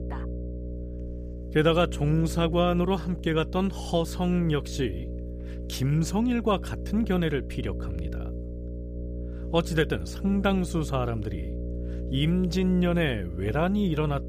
게다가 종사관으로 함께 갔던 허성 역시 김성일과 같은 견해를 피력합니다. 어찌됐든 상당수 사람들이, 임진년의 외란이